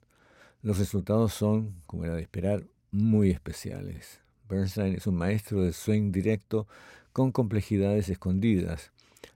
Los resultados son, como era de esperar, muy especiales. Bernstein es un maestro de swing directo con complejidades escondidas,